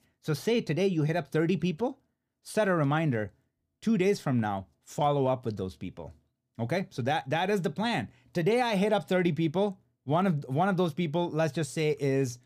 so say today you hit up 30 people, set a reminder 2 days from now, follow up with those people. Okay? So that that is the plan. Today I hit up 30 people. One of one of those people, let's just say is,